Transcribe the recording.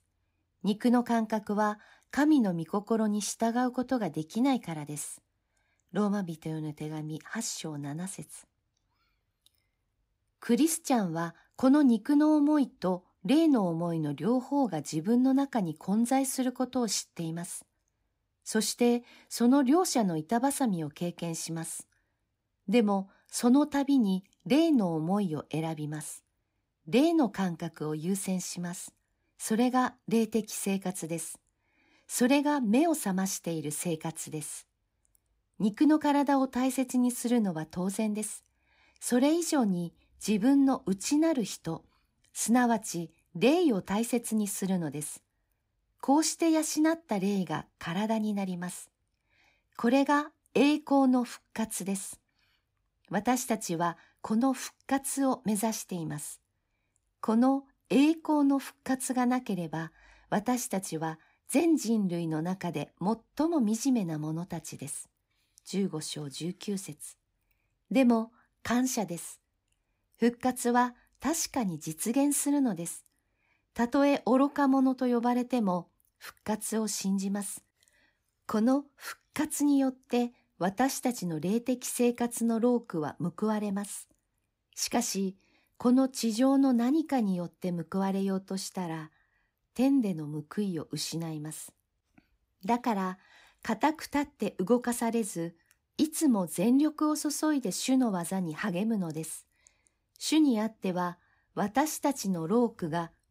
。肉の感覚は、神の御心に従うことができないからです。ローマ人への手紙、八章七節。クリスチャンは、この肉の思いと霊の思いの両方が自分の中に混在することを知っています。そして、その両者の板挟みを経験します。でも、その度に、霊の思いを選びます。霊の感覚を優先します。それが、霊的生活です。それが、目を覚ましている生活です。肉の体を大切にするのは当然です。それ以上に、自分の内なる人、すなわち、霊を大切にするのです。こうして養った霊が、体になります。これが、栄光の復活です。私たちはこの復活を目指しています。この栄光の復活がなければ私たちは全人類の中で最も惨めな者たちです。15章19節でも感謝です。復活は確かに実現するのです。たとえ愚か者と呼ばれても復活を信じます。この復活によって私たちの霊的生活のロークは報われます。しかし、この地上の何かによって報われようとしたら、天での報いを失います。だから、固く立って動かされず、いつも全力を注いで主の技に励むのです。主にあっては、私たちのロークが